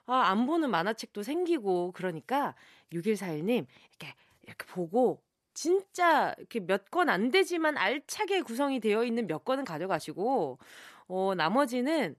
아안 보는 만화책도 생기고 그러니까 6141님 이렇게 이렇게 보고 진짜 이렇게 몇권안 되지만 알차게 구성이 되어 있는 몇 권은 가져가시고 어 나머지는